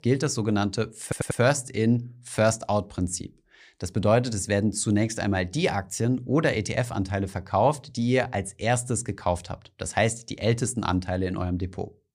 gilt das sogenannte First-In-First-Out-Prinzip. Das bedeutet, es werden zunächst einmal die Aktien oder ETF-Anteile verkauft, die ihr als erstes gekauft habt. Das heißt, die ältesten Anteile in eurem Depot.